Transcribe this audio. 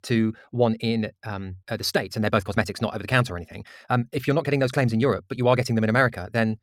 to one in um, uh, the states, and they're both cosmetics, not over the counter or anything, um, if you're not getting those claims in Europe but you are getting them in America, then